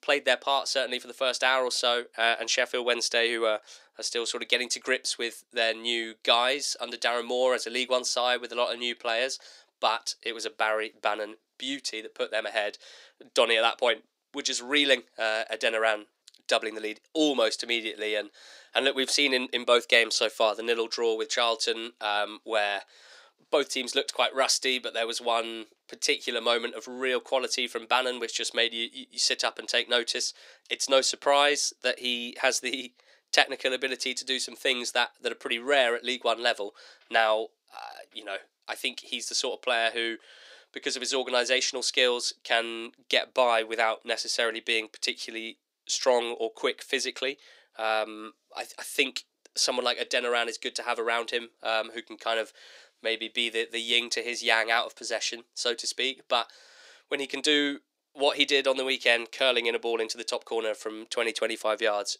played their part certainly for the first hour or so, uh, and Sheffield Wednesday, who are, are still sort of getting to grips with their new guys under Darren Moore as a League One side with a lot of new players. But it was a Barry Bannon beauty that put them ahead. Donny at that point were just reeling. Uh, Adenaran, doubling the lead almost immediately, and and look we've seen in in both games so far the nil draw with Charlton, um, where. Both teams looked quite rusty, but there was one particular moment of real quality from Bannon, which just made you, you sit up and take notice. It's no surprise that he has the technical ability to do some things that that are pretty rare at League One level. Now, uh, you know, I think he's the sort of player who, because of his organisational skills, can get by without necessarily being particularly strong or quick physically. Um, I, th- I think someone like Adenaran is good to have around him, um, who can kind of maybe be the, the ying to his yang out of possession so to speak but when he can do what he did on the weekend curling in a ball into the top corner from 20-25 yards